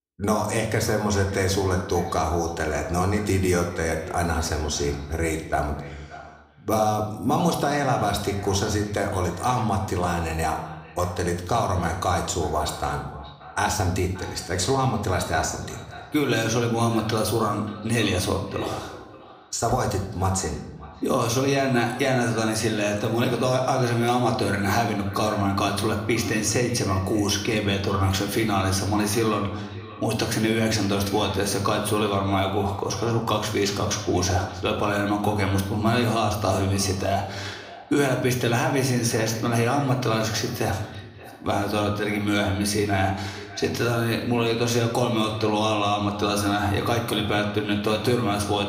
No ehkä semmoiset, että ei sulle tulekaan huutele. Että ne on niitä idiotteja, että ainahan semmoisia riittää. Mut, mä muistan elävästi, kun sä sitten olit ammattilainen ja ottelit Kauramäen kaitsuun vastaan SM-tittelistä. Eikö sulla ammattilaista sm Kyllä, jos oli mun ammattilaisuran neljäs ottelu. Sä voitit Matsin Joo, se oli jännä, jännä totani, silleen, että mun aikaisemmin amatöörinä hävinnyt Kaurman Kaitsulle pisteen 7-6 GB-turnauksen finaalissa. Mä olin silloin, muistaakseni 19 vuotias ja oli varmaan joku, koska se oli 2526 ja sillä oli paljon enemmän kokemusta, mutta mä olin haastaa hyvin sitä. Ja yhdellä pisteellä hävisin se ja sitten mä lähdin ammattilaiseksi sitten vähän tietenkin myöhemmin siinä. Ja sitten tain, mulla oli tosiaan kolme ottelua alla ammattilaisena ja kaikki oli päättynyt tuo